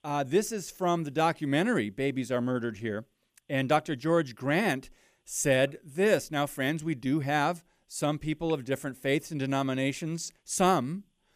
Uh, this is from the documentary, Babies Are Murdered Here. And Dr. George Grant said this. Now, friends, we do have some people of different faiths and denominations, some